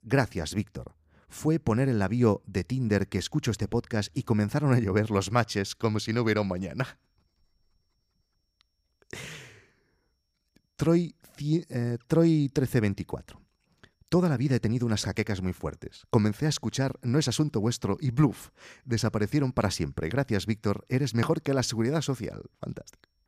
Gracias, Víctor. Fue poner el la bio de Tinder que escucho este podcast y comenzaron a llover los matches como si no hubiera un mañana. Troy, eh, Troy 1324. Toda la vida he tenido unas jaquecas muy fuertes. Comencé a escuchar No es asunto vuestro y Bluff. Desaparecieron para siempre. Gracias, Víctor. Eres mejor que la seguridad social. Fantástico.